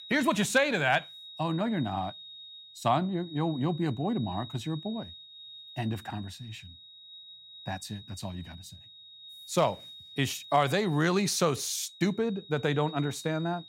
Here's what you say to that Oh, no, you're not. Son, you're, you'll, you'll be a boy tomorrow because you're a boy. End of conversation. That's it. That's all you got to say. So. Is, are they really so stupid that they don't understand that?